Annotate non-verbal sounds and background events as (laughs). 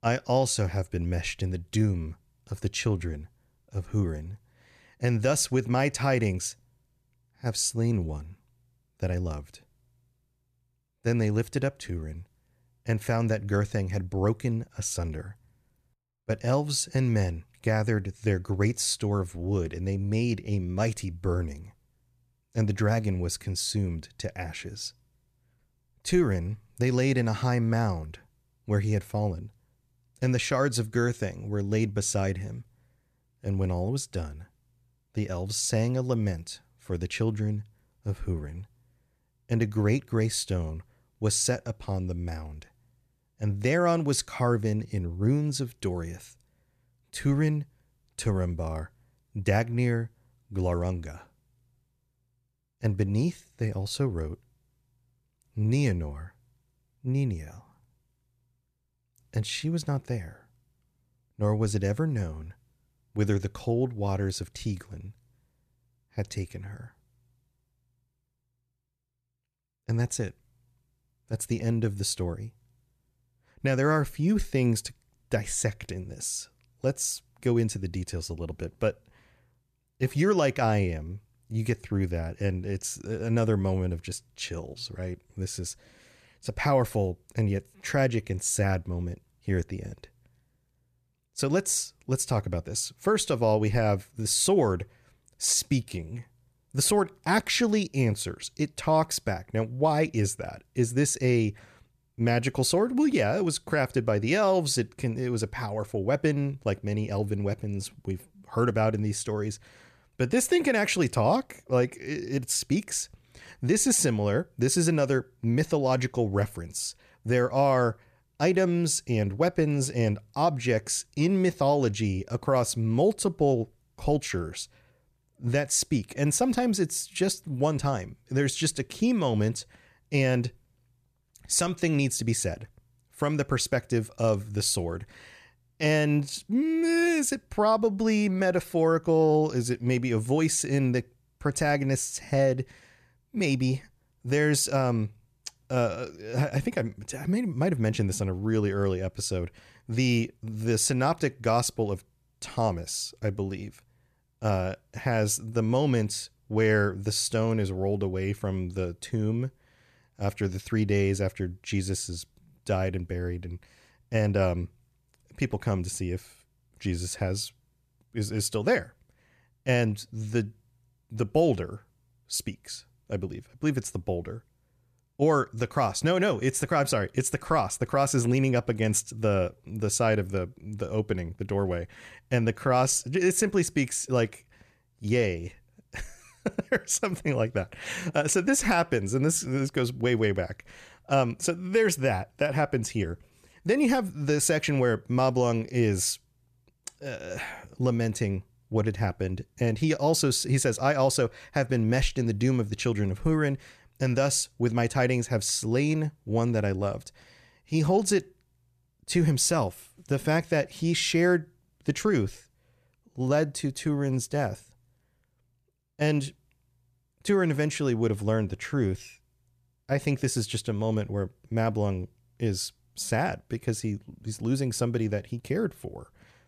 I also have been meshed in the doom of the children of Hurin, and thus with my tidings have slain one that I loved. Then they lifted up Turin and found that Gerthing had broken asunder. But elves and men Gathered their great store of wood, and they made a mighty burning, and the dragon was consumed to ashes. Turin they laid in a high mound, where he had fallen, and the shards of Girthing were laid beside him. And when all was done, the elves sang a lament for the children of Hurin, and a great grey stone was set upon the mound, and thereon was carven in runes of Doriath. Turin Turambar Dagnir Glarunga And beneath they also wrote nienor Niniel and she was not there, nor was it ever known whither the cold waters of Tiglin had taken her. And that's it. That's the end of the story. Now there are a few things to dissect in this. Let's go into the details a little bit. But if you're like I am, you get through that and it's another moment of just chills, right? This is it's a powerful and yet tragic and sad moment here at the end. So let's let's talk about this. First of all, we have the sword speaking. The sword actually answers. It talks back. Now, why is that? Is this a magical sword? Well, yeah, it was crafted by the elves. It can it was a powerful weapon, like many elven weapons we've heard about in these stories. But this thing can actually talk? Like it speaks? This is similar. This is another mythological reference. There are items and weapons and objects in mythology across multiple cultures that speak. And sometimes it's just one time. There's just a key moment and Something needs to be said from the perspective of the sword. And is it probably metaphorical? Is it maybe a voice in the protagonist's head? Maybe. There's, um, uh, I think I'm, I may, might have mentioned this on a really early episode. The the Synoptic Gospel of Thomas, I believe, uh, has the moment where the stone is rolled away from the tomb. After the three days, after Jesus has died and buried, and and um, people come to see if Jesus has is is still there, and the the boulder speaks. I believe. I believe it's the boulder, or the cross. No, no, it's the cross. Sorry, it's the cross. The cross is leaning up against the the side of the the opening, the doorway, and the cross. It simply speaks like, "Yay." (laughs) or something like that. Uh, so this happens, and this this goes way way back. Um, so there's that that happens here. Then you have the section where Mablung is uh, lamenting what had happened, and he also he says I also have been meshed in the doom of the children of Hurin, and thus with my tidings have slain one that I loved. He holds it to himself. The fact that he shared the truth led to Turin's death. And Turin eventually would have learned the truth. I think this is just a moment where Mablung is sad because he he's losing somebody that he cared for,